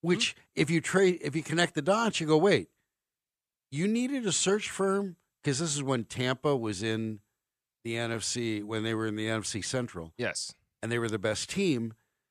which mm-hmm. if you trade, if you connect the dots, you go wait. You needed a search firm because this is when Tampa was in the NFC when they were in the NFC Central. Yes, and they were the best team.